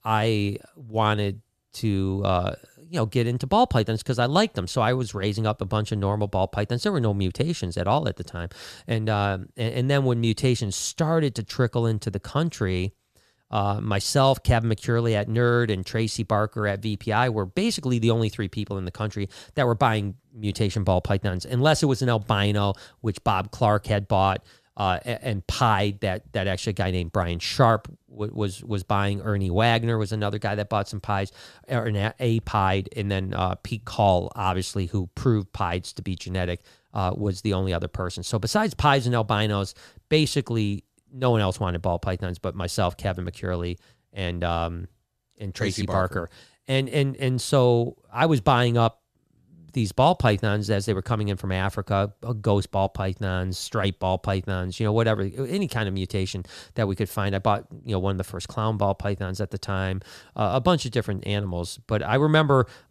I wanted to, uh, you know, get into ball pythons because I liked them. So I was raising up a bunch of normal ball pythons. There were no mutations at all at the time, and uh, and, and then when mutations started to trickle into the country, uh, myself, Kevin McCurley at Nerd, and Tracy Barker at VPI were basically the only three people in the country that were buying mutation ball pythons, unless it was an albino, which Bob Clark had bought, uh, and pied that, that actually a guy named Brian Sharp w- was, was buying. Ernie Wagner was another guy that bought some pies or er, an a pied. And then, uh, Pete call obviously who proved pieds to be genetic, uh, was the only other person. So besides pies and albinos, basically no one else wanted ball pythons, but myself, Kevin McCurley and, um, and Tracy Parker And, and, and so I was buying up these ball pythons as they were coming in from africa uh, ghost ball pythons stripe ball pythons you know whatever any kind of mutation that we could find i bought you know one of the first clown ball pythons at the time uh, a bunch of different animals but i remember